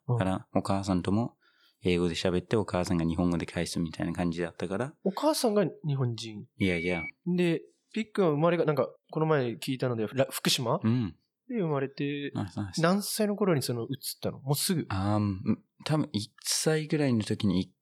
から、うん、お母さんとも英語で喋ってお母さんが日本語で返すみたいな感じだったから。お母さんが日本人いやいや。Yeah, yeah. で、ピックは生まれが、なんか、この前聞いたので、福島うん。で、生まれて、何歳の頃にその移ったのもうすぐあ多分ん1歳ぐらいの時に